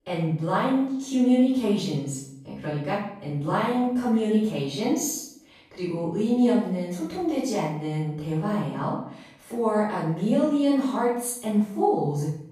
and blind communications. 그러니까 and blind communications. 그리고 의미 없는 소통되지 않는 대화예요. for a million hearts and fools.